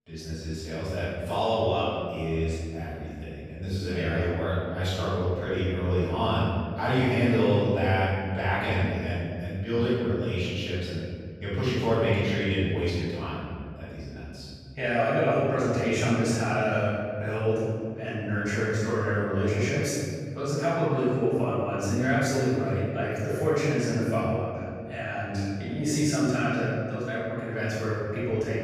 business is sales that follow up is everything. And this is an yeah. area where I struggled pretty early on. How do you handle that back end and, and building relationships and you know, pushing forward, making sure you didn't waste your time at these events? Yeah. Well, I got a whole presentation on just how to build and nurture extraordinary relationships. But there's a couple of really cool fun ones and you're absolutely right like the fortune is in the follow up and you see sometimes at those networking events where people